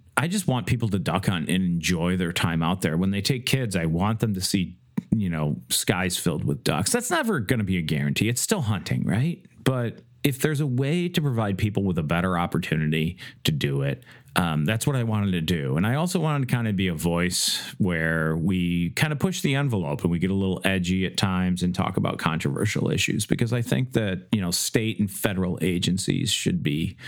I just want people to duck hunt and enjoy their time out there. When they take kids, I want them to see, you know, skies filled with ducks. That's never gonna be a guarantee. It's still hunting, right? But if there's a way to provide people with a better opportunity to do it, um, that's what I wanted to do. And I also wanted to kind of be a voice where we kind of push the envelope and we get a little edgy at times and talk about controversial issues because I think that, you know, state and federal agencies should be